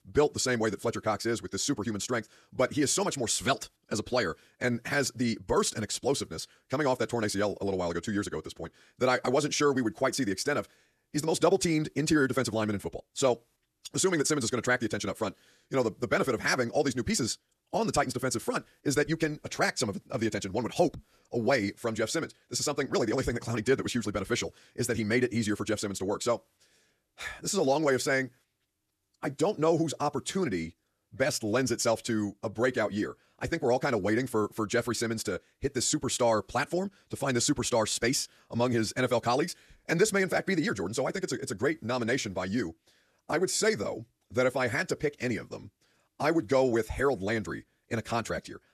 built the same way that Fletcher Cox is with this superhuman strength, but he is so much more svelte as a player and has the burst and explosiveness coming off that torn ACL a little while ago, two years ago at this point, that I I wasn't sure we would quite see the extent of. He's the most double teamed interior defensive lineman in football. So, Assuming that Simmons is going to attract the attention up front, you know, the, the benefit of having all these new pieces on the Titans defensive front is that you can attract some of, of the attention, one would hope, away from Jeff Simmons. This is something, really, the only thing that Clowney did that was hugely beneficial is that he made it easier for Jeff Simmons to work. So, this is a long way of saying I don't know whose opportunity best lends itself to a breakout year. I think we're all kind of waiting for for Jeffrey Simmons to hit this superstar platform, to find this superstar space among his NFL colleagues, and this may in fact be the year, Jordan. So I think it's a it's a great nomination by you. I would say though that if I had to pick any of them, I would go with Harold Landry in a contract year